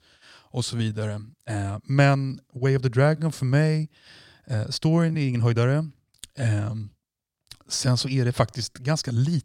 och så vidare. Men Way of the Dragon för mig, storyn är ingen höjdare. Sen så är det faktiskt ganska